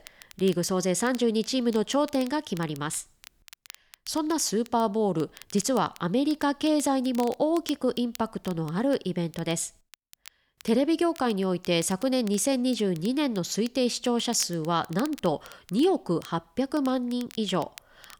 、リーグ総勢32チームの頂点が決まります。そんなスーパーボウル、実はアメリカ経済にも大きくインパクトのあるイベントです。テレビ業界において昨年2022年の推定視聴者数はなんと2億800万人以上